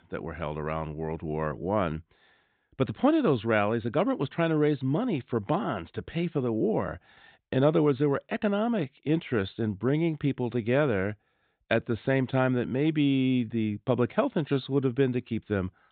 that were held around World War I. But the point of those rallies, the government was trying to raise money for bonds to pay for the war. In other words, there were economic interests in bringing people together at the same time that maybe the public health interests would have been to keep them